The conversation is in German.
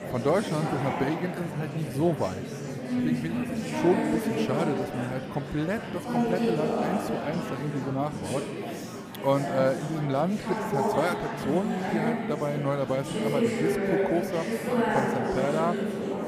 von Deutschland bis nach Belgien ist es halt nicht so weit. Deswegen finde ich das irgendwie schon ein bisschen schade, dass man halt komplett das komplette Land eins zu eins da irgendwie so nachbaut. Und äh, in diesem Land gibt es halt zwei Attraktionen, die halt dabei neu dabei sind. Einmal der disco cosa von Zamperla äh,